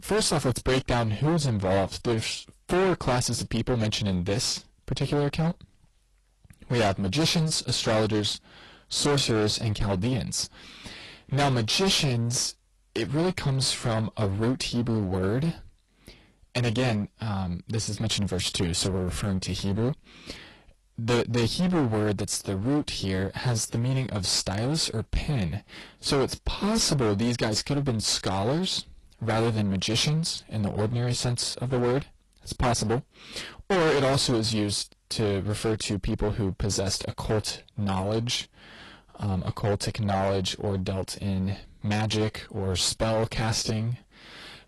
first off, let's break down who's involved. There's Four classes of people mentioned in this particular account. We have magicians, astrologers, sorcerers, and Chaldeans. Now, magicians, it really comes from a root Hebrew word. And again, um, this is mentioned in verse 2, so we're referring to Hebrew. The, the Hebrew word that's the root here has the meaning of stylus or pen. So it's possible these guys could have been scholars rather than magicians in the ordinary sense of the word. Possible. Or it also is used to refer to people who possessed occult knowledge, um, occultic knowledge, or dealt in magic or spell casting.